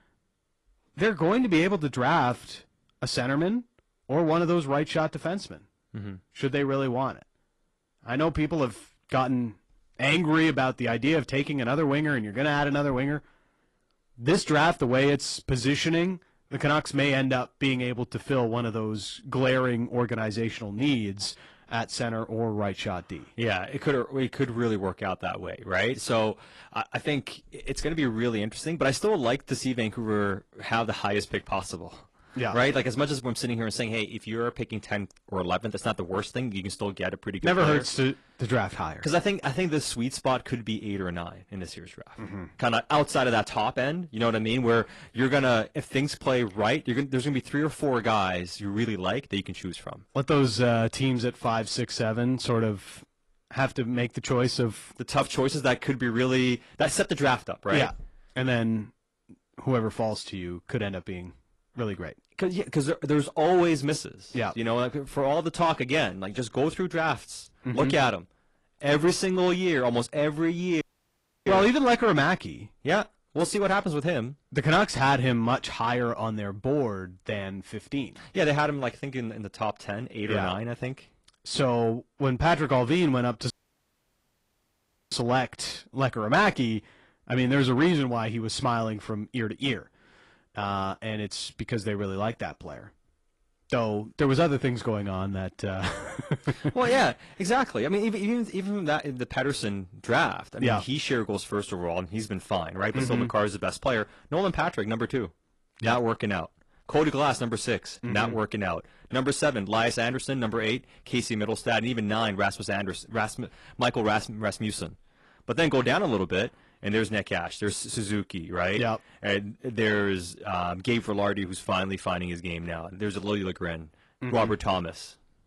they're going to be able to draft a centerman or one of those right shot defensemen, mm-hmm. should they really want it. I know people have gotten. Angry about the idea of taking another winger, and you're going to add another winger. This draft, the way it's positioning, the Canucks may end up being able to fill one of those glaring organizational needs at center or right shot D. Yeah, it could it could really work out that way, right? So, I think it's going to be really interesting. But I still like to see Vancouver have the highest pick possible. Yeah. Right? Like as much as we am sitting here and saying, hey, if you're picking tenth or eleventh, that's not the worst thing. You can still get a pretty good Never player. hurts to, to draft higher. Because I think I think the sweet spot could be eight or nine in this year's draft. Mm-hmm. Kind of outside of that top end, you know what I mean? Where you're gonna if things play right, you're gonna, there's gonna be three or four guys you really like that you can choose from. Let those uh, teams at five, six, seven sort of have to make the choice of the tough choices that could be really that set the draft up, right? Yeah. And then whoever falls to you could end up being really great because yeah, there's always misses yeah you know like, for all the talk again like just go through drafts mm-hmm. look at them every single year almost every year well even Lekarimaki, yeah we'll see what happens with him the canucks had him much higher on their board than 15 yeah they had him like i think in, in the top 10 8 yeah. or 9 i think so when patrick alvine went up to select Lekarimaki, i mean there's a reason why he was smiling from ear to ear uh, and it's because they really like that player Though there was other things going on that, uh... well, yeah, exactly. I mean, even even even that the Pedersen draft. I yeah. mean, he share goals first overall, and he's been fine, right? Mm-hmm. But still, McCart is the best player. Nolan Patrick number two, yep. not working out. Cody Glass number six, mm-hmm. not working out. Number seven, Lias Anderson number eight, Casey Middlestad, and even nine, Rasmus, Andres, Rasmus Michael Rasmussen. But then go down a little bit and there's nekash there's suzuki right yep and there's um, gabe Verlardi, who's finally finding his game now there's lily legrand mm-hmm. robert thomas